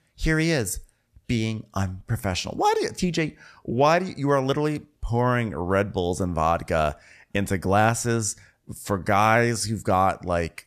here he is, being unprofessional. Why do you TJ, why do you you are literally pouring Red Bulls and vodka into glasses for guys who've got like,